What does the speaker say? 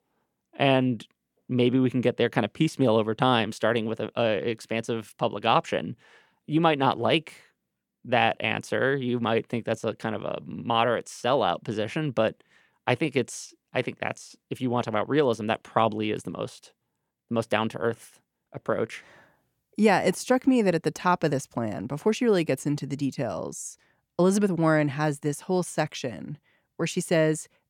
and maybe we can get there kind of piecemeal over time, starting with a, a expansive public option. You might not like that answer. You might think that's a kind of a moderate sellout position, but I think it's, i think that's if you want to talk about realism that probably is the most, most down to earth approach yeah it struck me that at the top of this plan before she really gets into the details elizabeth warren has this whole section where she says